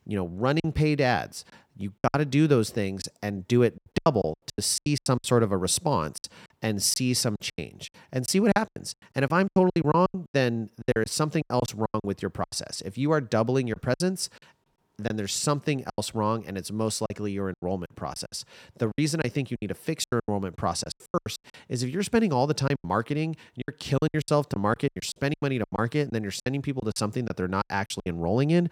you know, running paid ads. You got to do those things and do it double to see some sort of a response and see some change and see what happens. And if I'm totally wrong, then there is something else wrong with your process. If you are doubling your presence, then there's something else wrong, and it's most likely your enrollment process. The reason I think you need to fix your enrollment process first is if you're spending all the time marketing, and you're killing yourself to market, and you're spending money to market, and then you're sending people to something that they're not actually enrolling in,